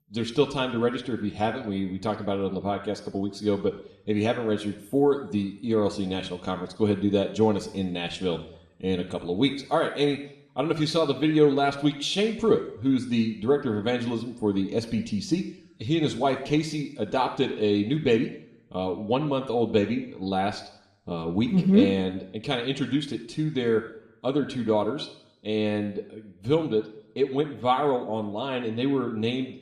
there's still time to register if you haven't we, we talked about it on the podcast a couple of weeks ago but if you haven't registered for the erlc national conference go ahead and do that join us in nashville in a couple of weeks all right amy i don't know if you saw the video last week shane pruitt who's the director of evangelism for the sbtc he and his wife casey adopted a new baby one month old baby last uh, week mm-hmm. and, and kind of introduced it to their other two daughters and filmed it. It went viral online and they were named